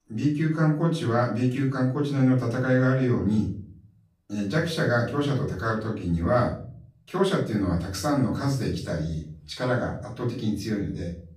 B 級観光地は B 級観光地内の戦いがあるように、え弱者が強者と戦うときには、強者っていうのはたくさんの数で来たり、力が圧倒的に強いので